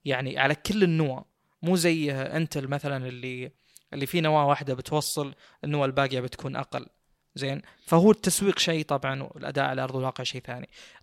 يعني على كل النوى مو زي انتل مثلا اللي اللي في نواه واحده بتوصل النواه الباقيه بتكون اقل زين يعني فهو التسويق شيء طبعا والاداء على ارض الواقع شيء ثاني